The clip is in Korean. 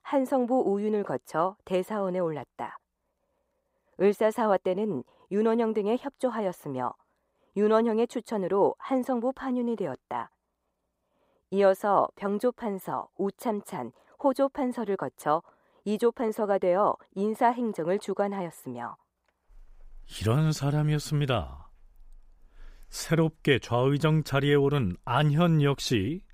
한성부 우윤을 거쳐 대사원에 올랐다. 을사사화 때는 윤원형 등에 협조하였으며 윤원형의 추천으로 한성부 판윤이 되었다. 이어서 병조판서, 우참찬, 호조판서를 거쳐 이조판서가 되어 인사행정을 주관하였으며 이런 사람이었습니다. 새롭게 좌의정 자리에 오른 안현 역시